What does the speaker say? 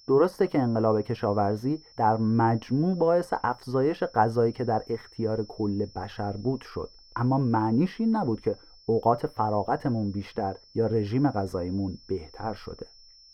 درسته که انقلاب کشاورزی در مجموع باعث افزایش غذایی که در اختیار کل بشر بود شد اما معنیش این نبود که اوقات فراغتمون بیشتر یا رژیم غذایمون بهتر شده